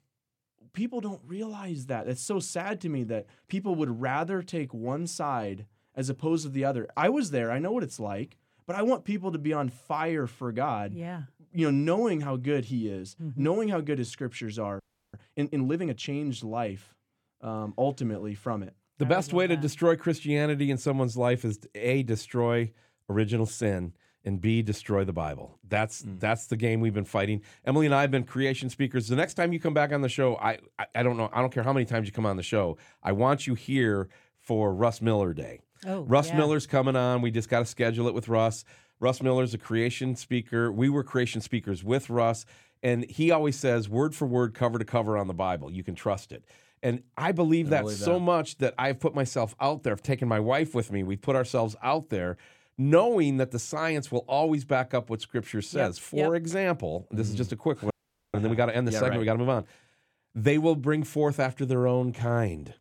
people don't realize that. It's so sad to me that people would rather take one side as opposed to the other. I was there. I know what it's like. But I want people to be on fire for God. Yeah. You know, knowing how good He is, mm-hmm. knowing how good His scriptures are, and in living a changed life um, ultimately from it. The I best really way that. to destroy Christianity in someone's life is A, destroy original sin and B, destroy the Bible. That's mm. that's the game we've been fighting. Emily and I have been creation speakers. The next time you come back on the show, I I, I don't know, I don't care how many times you come on the show, I want you here for Russ Miller Day. Oh, Russ yeah. Miller's coming on. We just got to schedule it with Russ. Russ Miller's a creation speaker. We were creation speakers with Russ, and he always says word for word, cover to cover on the Bible. You can trust it. And I believe I that believe so that. much that I have put myself out there. I've taken my wife with me. We've put ourselves out there knowing that the science will always back up what scripture says. Yep. For yep. example, this is just a quick one, and then we got to end this yeah, segment. Yeah, right. We got to move on. They will bring forth after their own kind.